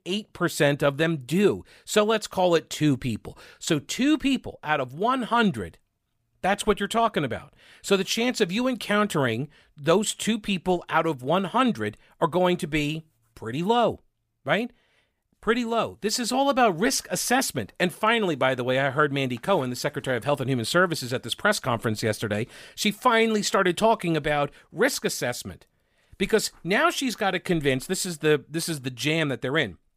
of them do. So let's call it two people. So two people out of 100. That's what you're talking about. So the chance of you encountering those two people out of 100 are going to be pretty low, right? Pretty low. This is all about risk assessment. And finally, by the way, I heard Mandy Cohen, the Secretary of Health and Human Services at this press conference yesterday, she finally started talking about risk assessment. Because now she's got to convince this is the this is the jam that they're in.